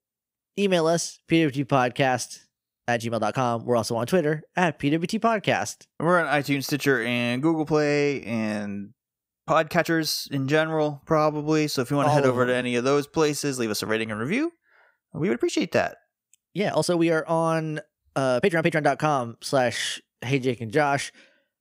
Email us, pwtpodcast at gmail.com. We're also on Twitter at pwt podcast We're on iTunes, Stitcher, and Google Play and podcatchers in general, probably. So if you want to oh. head over to any of those places, leave us a rating and review, we would appreciate that. Yeah. Also, we are on uh Patreon, patreon.com slash Hey Jake and Josh